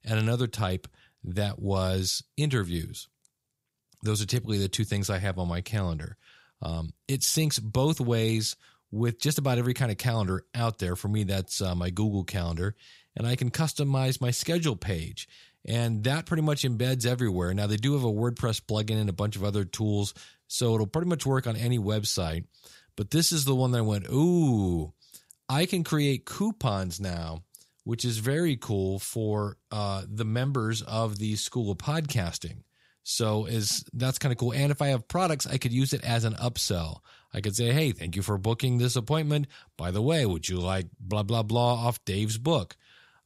and another type that was interviews those are typically the two things i have on my calendar um, it syncs both ways with just about every kind of calendar out there, for me that's uh, my Google Calendar, and I can customize my schedule page, and that pretty much embeds everywhere. Now they do have a WordPress plugin and a bunch of other tools, so it'll pretty much work on any website. But this is the one that I went, ooh, I can create coupons now, which is very cool for uh, the members of the School of Podcasting so is that's kind of cool and if i have products i could use it as an upsell i could say hey thank you for booking this appointment by the way would you like blah blah blah off dave's book